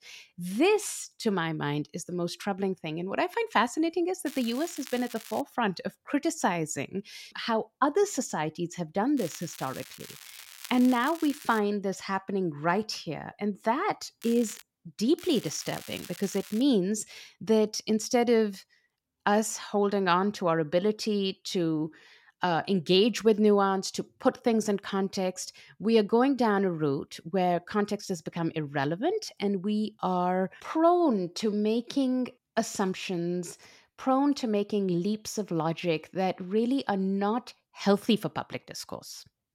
This, to my mind, is the most troubling thing. And what I find fascinating is that the US has been at the forefront of criticizing how other societies have done this historically. And now we find this happening right here. And that is deeply disturbing because it means that instead of Us holding on to our ability to uh, engage with nuance, to put things in context, we are going down a route where context has become irrelevant and we are prone to making assumptions, prone to making leaps of logic that really are not healthy for public discourse.